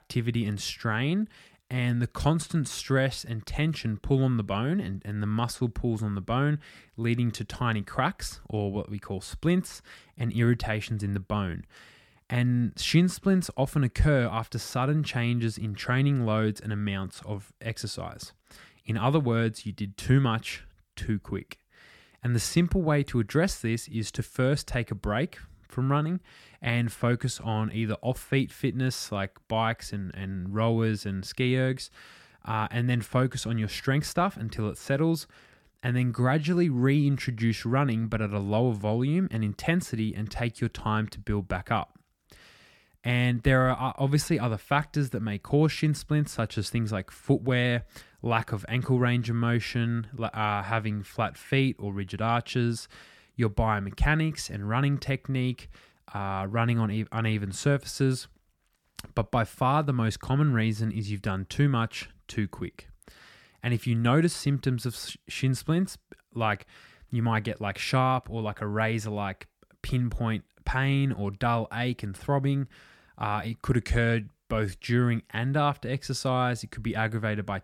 and strain. And the constant stress and tension pull on the bone, and, and the muscle pulls on the bone, leading to tiny cracks or what we call splints and irritations in the bone. And shin splints often occur after sudden changes in training loads and amounts of exercise. In other words, you did too much too quick. And the simple way to address this is to first take a break from running and focus on either off feet fitness like bikes and, and rowers and ski ergs, uh, and then focus on your strength stuff until it settles, and then gradually reintroduce running but at a lower volume and intensity and take your time to build back up. And there are obviously other factors that may cause shin splints, such as things like footwear, lack of ankle range of motion, uh, having flat feet or rigid arches, your biomechanics and running technique, uh, running on uneven surfaces. But by far the most common reason is you've done too much too quick. And if you notice symptoms of shin splints, like you might get like sharp or like a razor like pinpoint. Pain or dull ache and throbbing. Uh, it could occur both during and after exercise. It could be aggravated by